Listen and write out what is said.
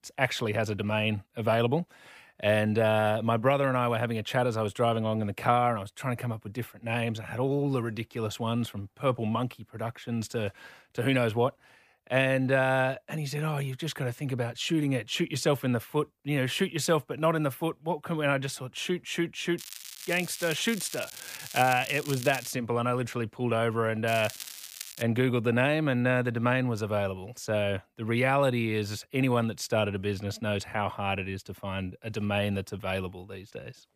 actually has a domain available. And uh, my brother and I were having a chat as I was driving along in the car, and I was trying to come up with different names. I had all the ridiculous ones from Purple Monkey Productions to, to who knows what. And uh, and he said, "Oh, you've just got to think about shooting it. Shoot yourself in the foot, you know. Shoot yourself, but not in the foot. What can we?" And I just thought, "Shoot, shoot, shoot, gangster, shootster." Uh, it was that simple. And I literally pulled over and uh, and googled the name, and uh, the domain was available. So the reality is, anyone that started a business knows how hard it is to find a domain that's available these days.